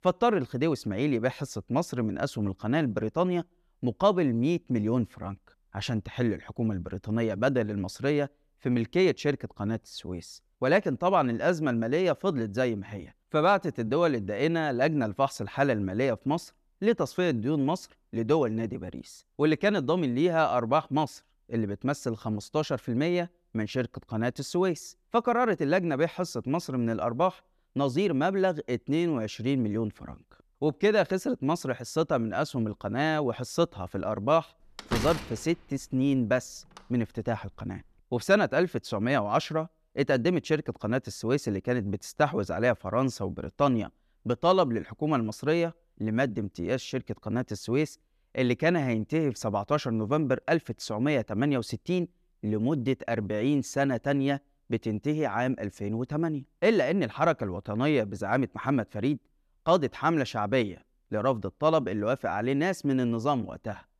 فاضطر الخديوي اسماعيل يبيع حصة مصر من أسهم القناة البريطانية مقابل 100 مليون فرنك عشان تحل الحكومة البريطانية بدل المصرية في ملكية شركة قناة السويس ولكن طبعا الأزمة المالية فضلت زي ما هي فبعتت الدول الدائنة لجنة لفحص الحالة المالية في مصر لتصفية ديون مصر لدول نادي باريس واللي كانت ضامن ليها أرباح مصر اللي بتمثل 15% في من شركة قناة السويس فقررت اللجنة بحصة مصر من الأرباح نظير مبلغ 22 مليون فرنك وبكده خسرت مصر حصتها من أسهم القناة وحصتها في الأرباح في ظرف ست سنين بس من افتتاح القناة وفي سنة 1910 اتقدمت شركة قناة السويس اللي كانت بتستحوذ عليها فرنسا وبريطانيا بطلب للحكومة المصرية لمد امتياز شركة قناة السويس اللي كان هينتهي في 17 نوفمبر 1968 لمدة 40 سنة تانية بتنتهي عام 2008 إلا أن الحركة الوطنية بزعامة محمد فريد قادت حملة شعبية لرفض الطلب اللي وافق عليه ناس من النظام وقتها